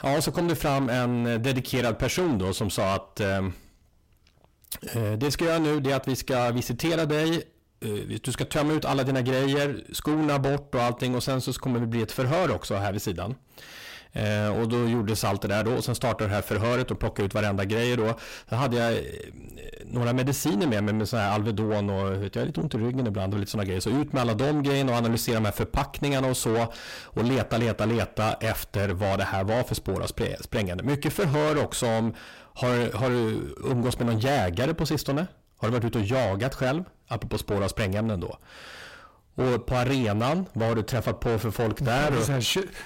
Ja, och så kom det fram en dedikerad person då som sa att Det vi ska göra nu det är att vi ska visitera dig Du ska tömma ut alla dina grejer Skorna bort och allting och sen så kommer vi bli ett förhör också här vid sidan Och då gjordes allt det där då och sen startar det här förhöret och plockar ut varenda grejer då Så hade jag några mediciner med med här Alvedon och jag har lite ont i ryggen ibland och lite sådana grejer. Så ut med alla de grejerna och analysera de här förpackningarna och så och leta, leta, leta efter vad det här var för spår av sprängämnen. Mycket förhör också om har, har du umgås med någon jägare på sistone? Har du varit ute och jagat själv? på spår av sprängämnen då. Och på arenan, vad har du träffat på för folk där? Jag